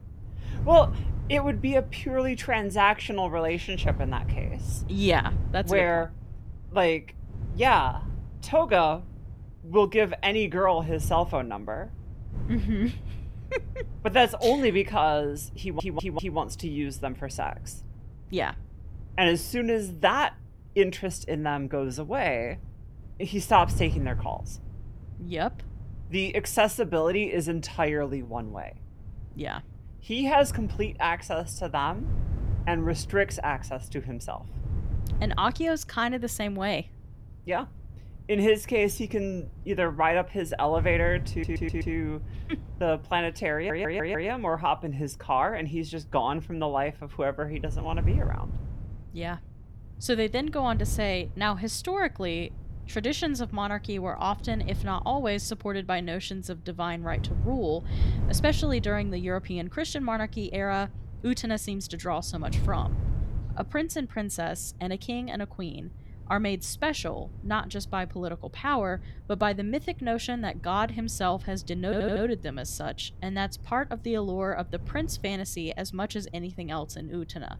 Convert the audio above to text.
well, it would be a purely transactional relationship in that case. Yeah. That's where, like, yeah, Toga will give any girl his cell phone number. Mm-hmm. but that's only because he wants to use them for sex. Yeah. And as soon as that Interest in them goes away, he stops taking their calls. Yep. The accessibility is entirely one way. Yeah. He has complete access to them and restricts access to himself. And Akio's kind of the same way. Yeah. In his case, he can either ride up his elevator to the planetarium or hop in his car and he's just gone from the life of whoever he doesn't want to be around. Yeah. So they then go on to say now historically traditions of monarchy were often if not always supported by notions of divine right to rule especially during the European Christian monarchy era Utena seems to draw so much from a prince and princess and a king and a queen are made special not just by political power but by the mythic notion that god himself has denoted them as such and that's part of the allure of the prince fantasy as much as anything else in Utena